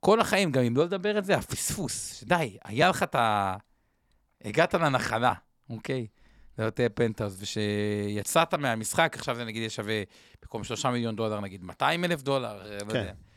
כל החיים, גם אם לא לדבר את זה, הפספוס, די, היה לך את ה... הגעת לנחלה, אוקיי? ושיצאת מהמשחק, עכשיו זה נגיד שווה במקום שלושה מיליון דולר, נגיד מאתיים אלף דולר, כן. לא יודע.